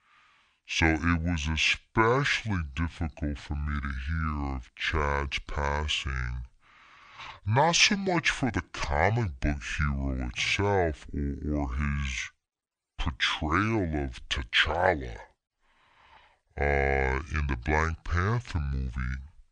So, it was especially difficult for me to hear of Chad's passing, not so much for the comic book hero itself or, or his portrayal of T'Challa uh, in the Black Panther movie,